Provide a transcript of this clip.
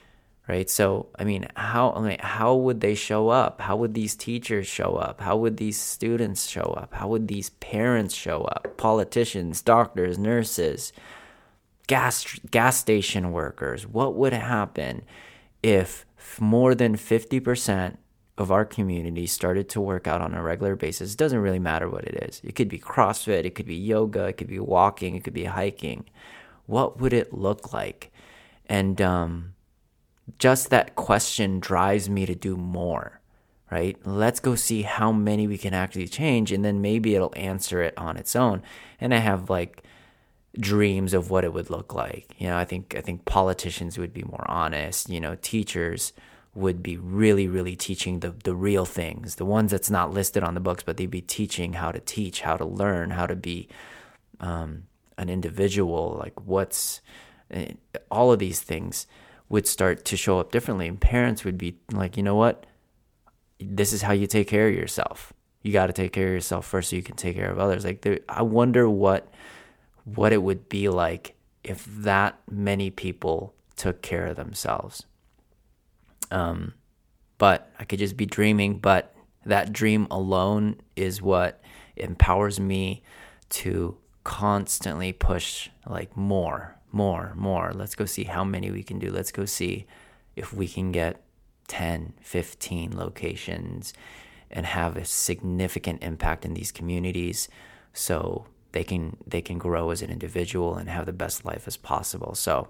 Right? so i mean how I mean, how would they show up how would these teachers show up how would these students show up how would these parents show up politicians doctors nurses gas gas station workers what would happen if more than 50% of our community started to work out on a regular basis it doesn't really matter what it is it could be crossfit it could be yoga it could be walking it could be hiking what would it look like and um just that question drives me to do more, right? Let's go see how many we can actually change, and then maybe it'll answer it on its own. And I have like dreams of what it would look like. you know, I think I think politicians would be more honest. you know, teachers would be really, really teaching the the real things, the ones that's not listed on the books, but they'd be teaching how to teach, how to learn, how to be um, an individual, like what's all of these things would start to show up differently and parents would be like, you know what? This is how you take care of yourself. You got to take care of yourself first so you can take care of others. Like, I wonder what what it would be like if that many people took care of themselves. Um, but I could just be dreaming, but that dream alone is what empowers me to constantly push like more more more let's go see how many we can do let's go see if we can get 10 15 locations and have a significant impact in these communities so they can they can grow as an individual and have the best life as possible so